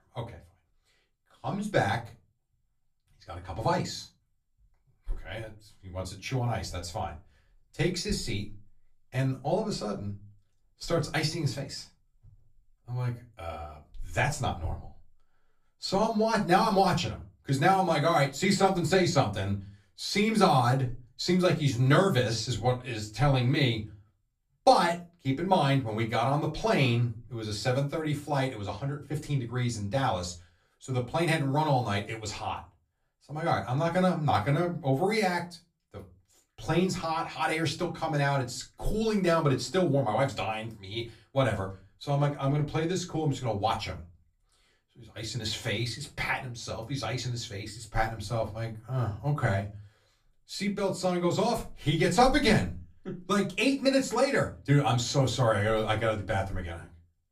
Okay comes back he's got a cup of ice okay it's, he wants to chew on ice that's fine takes his seat and all of a sudden starts icing his face i'm like uh, that's not normal so i'm watch- now i'm watching him because now i'm like all right see something say something seems odd seems like he's nervous is what is telling me but keep in mind when we got on the plane it was a 730 flight it was 115 degrees in dallas so the plane hadn't run all night it was hot so i'm like all right i'm not gonna i'm not gonna overreact the f- plane's hot hot air still coming out it's cooling down but it's still warm my wife's dying for me whatever so i'm like i'm gonna play this cool i'm just gonna watch him so he's icing his face he's patting himself he's icing his face he's patting himself I'm like oh okay Seatbelt sign goes off he gets up again like eight minutes later dude i'm so sorry i got I to the bathroom again I'm like,